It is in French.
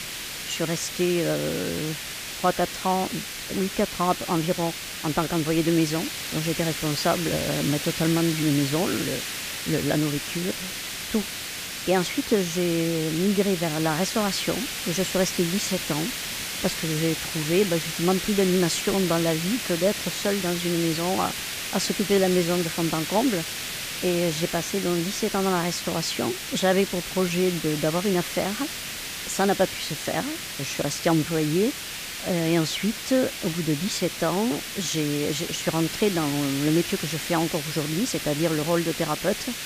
Je suis restée euh, 3-4 ans, oui, 4 ans environ, en tant qu'employée de maison. Donc j'étais responsable, euh, mais totalement d'une maison, le, le, la nourriture, tout. Et ensuite, j'ai migré vers la restauration, où je suis restée 17 ans. Parce que j'ai trouvé bah, justement plus d'animation dans la vie que d'être seule dans une maison, à, à s'occuper de la maison de fond en comble. Et j'ai passé donc, 17 ans dans la restauration. J'avais pour projet de, d'avoir une affaire. Ça n'a pas pu se faire. Je suis restée employée. Et ensuite, au bout de 17 ans, j'ai, j'ai, je suis rentrée dans le métier que je fais encore aujourd'hui, c'est-à-dire le rôle de thérapeute,